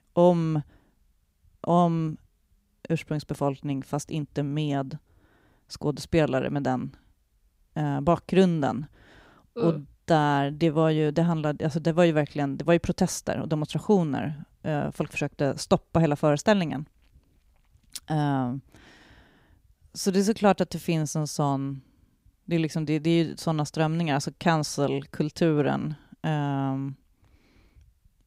om, om ursprungsbefolkning, fast inte med skådespelare med den uh, bakgrunden. Uh. Och där, det var ju, det handlade, alltså det var ju verkligen det var ju protester och demonstrationer. Uh, folk försökte stoppa hela föreställningen. Uh, så det är såklart att det finns en sån det är, liksom, det, det är ju såna strömningar, alltså cancelkulturen.